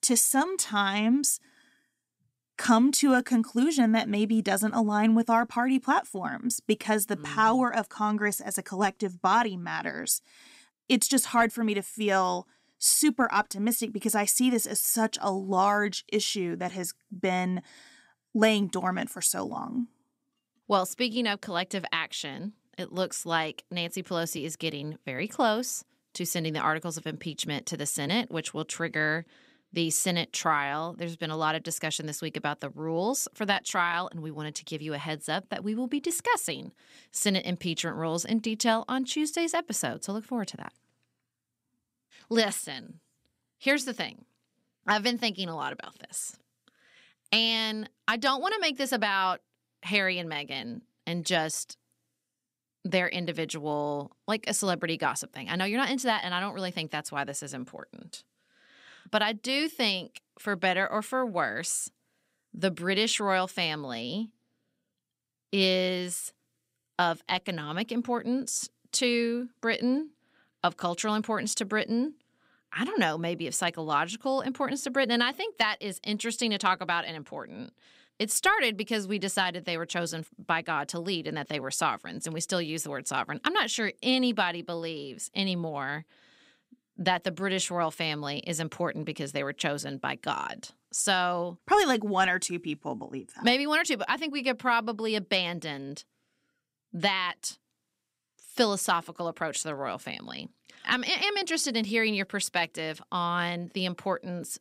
to sometimes come to a conclusion that maybe doesn't align with our party platforms because the Mm -hmm. power of Congress as a collective body matters. It's just hard for me to feel super optimistic because I see this as such a large issue that has been laying dormant for so long. Well, speaking of collective action, it looks like nancy pelosi is getting very close to sending the articles of impeachment to the senate which will trigger the senate trial there's been a lot of discussion this week about the rules for that trial and we wanted to give you a heads up that we will be discussing senate impeachment rules in detail on tuesday's episode so look forward to that listen here's the thing i've been thinking a lot about this and i don't want to make this about harry and megan and just their individual, like a celebrity gossip thing. I know you're not into that, and I don't really think that's why this is important. But I do think, for better or for worse, the British royal family is of economic importance to Britain, of cultural importance to Britain. I don't know, maybe of psychological importance to Britain. And I think that is interesting to talk about and important. It started because we decided they were chosen by God to lead and that they were sovereigns, and we still use the word sovereign. I'm not sure anybody believes anymore that the British royal family is important because they were chosen by God. So, probably like one or two people believe that. Maybe one or two, but I think we could probably abandon that philosophical approach to the royal family. I'm, I'm interested in hearing your perspective on the importance